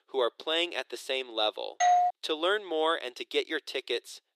who are playing at the same level. To learn more and to get your tickets,